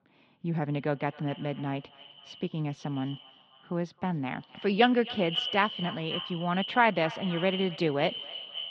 you having to go get them at midnight. Speaking as someone who has been there. For younger kids, definitely, if you want to try this and you're ready to do it,